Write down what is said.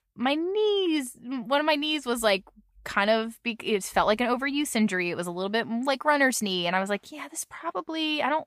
my knees, one of my knees was like Kind of, it felt like an overuse injury. It was a little bit like runner's knee. And I was like, yeah, this probably, I don't